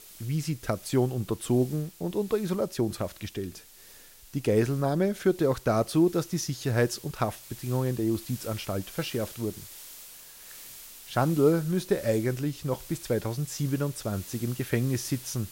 unterzogen und unter Isolationshaft gestellt. Die Geiselnahme führte auch dazu, dass die Sicherheits- und Haftbedingungen der Justizanstalt verschärft wurden. Schandl müsste eigentlich noch bis 2027 im Gefängnis sitzen,